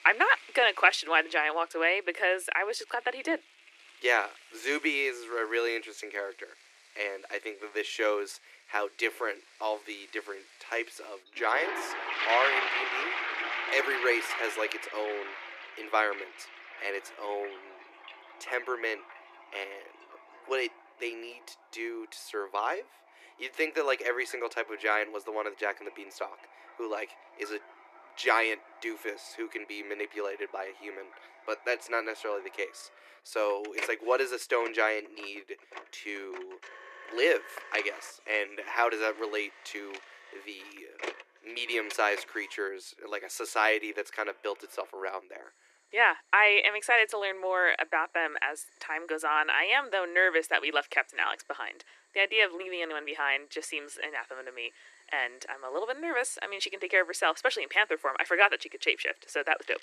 i'm not gonna question why the giant walked away because i was just glad that he did yeah zubi is a really interesting character and i think that this shows how different all the different types of giants are in d&d every race has like its own environment and its own temperament, and what it, they need to do to survive. You'd think that like every single type of giant was the one of the Jack and the Beanstalk, who like is a giant doofus who can be manipulated by a human, but that's not necessarily the case. So it's like, what does a stone giant need to live? I guess, and how does that relate to the medium-sized creatures, like a society that's kind of built itself around there? Yeah, I am excited to learn more about them as time goes on. I am though nervous that we left Captain Alex behind. The idea of leaving anyone behind just seems anathema to me. And I'm a little bit nervous. I mean she can take care of herself, especially in Panther form. I forgot that she could shapeshift, so that was